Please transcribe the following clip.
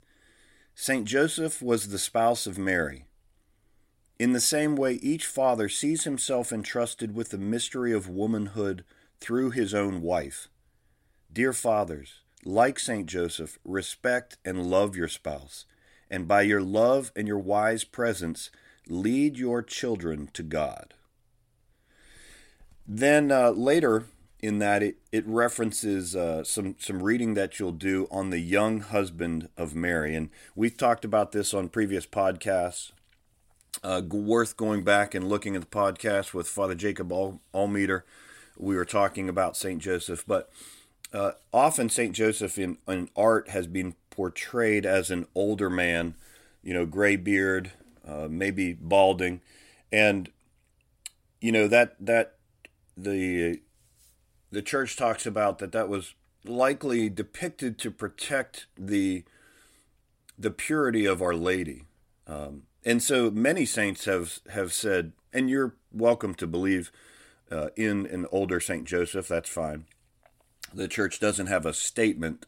St Joseph was the spouse of Mary. In the same way each father sees himself entrusted with the mystery of womanhood through his own wife. Dear fathers, like Saint Joseph, respect and love your spouse, and by your love and your wise presence, lead your children to God. Then, uh, later in that, it, it references uh, some, some reading that you'll do on the young husband of Mary. And we've talked about this on previous podcasts. Uh, worth going back and looking at the podcast with Father Jacob Almeter. We were talking about Saint Joseph, but uh, often Saint Joseph in, in art has been portrayed as an older man, you know, gray beard, uh, maybe balding, and you know that, that the, the church talks about that that was likely depicted to protect the the purity of Our Lady, um, and so many saints have have said, and you're welcome to believe uh, in an older Saint Joseph. That's fine. The church doesn't have a statement